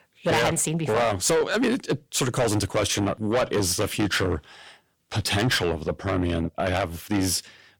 that yeah. i hadn't seen before wow. so i mean it, it sort of calls into question what is the future potential of the permian i have these